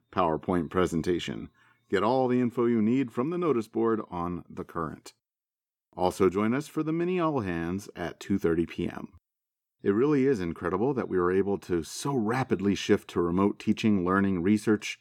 PowerPoint presentation. Get all the info you need from the notice board on the current. Also, join us for the mini all hands at 2:30 p.m. It really is incredible that we were able to so rapidly shift to remote teaching, learning, research,